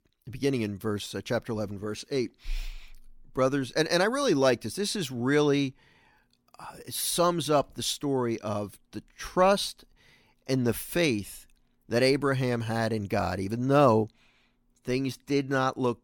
beginning in verse uh, chapter 11 verse 8 brothers and, and i really like this this is really uh, sums up the story of the trust and the faith that abraham had in god even though things did not look